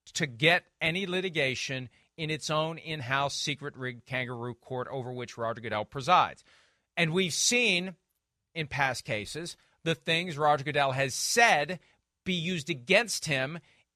to get any litigation in its own in house secret rigged kangaroo court over which Roger Goodell presides. And we've seen. In past cases, the things Roger Goodell has said be used against him